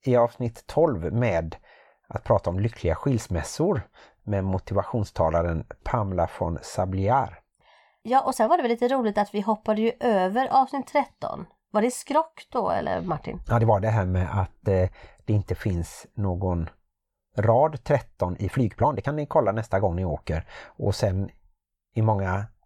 i avsnitt 12 med att prata om lyckliga skilsmässor med motivationstalaren Pamla von sabliar. Ja och sen var det väl lite roligt att vi hoppade ju över avsnitt 13. Var det skrock då eller Martin? Ja det var det här med att eh, det inte finns någon rad 13 i flygplan. Det kan ni kolla nästa gång ni åker. Och sen i många